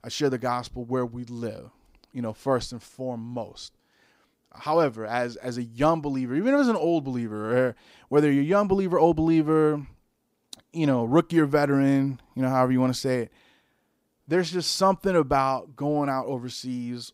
share the gospel where we live, you know, first and foremost. However, as as a young believer, even as an old believer, or whether you're a young believer, old believer, you know, rookie or veteran, you know, however you want to say it, there's just something about going out overseas